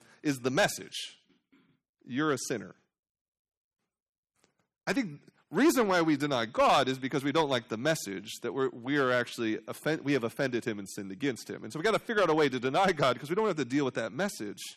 is the message. You're a sinner. I think the reason why we deny God is because we don't like the message that we're, we are actually offend, We have offended him and sinned against him. And so we've got to figure out a way to deny God because we don't have to deal with that message.